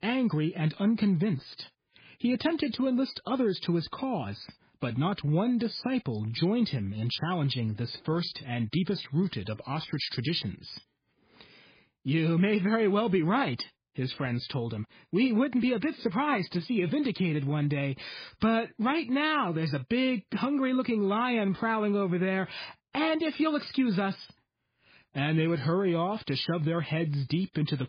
angry and unconvinced. He attempted to enlist others to his cause, but not one disciple joined him in challenging this first and deepest rooted of ostrich traditions. You may very well be right, his friends told him. We wouldn't be a bit surprised to see you vindicated one day. But right now there's a big, hungry looking lion prowling over there, and if you'll excuse us, and they would hurry off to shove their heads deep into the